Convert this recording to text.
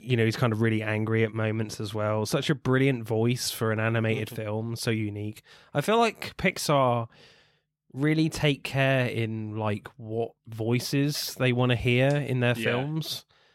you know he's kind of really angry at moments as well such a brilliant voice for an animated mm-hmm. film so unique i feel like pixar really take care in like what voices they want to hear in their yeah. films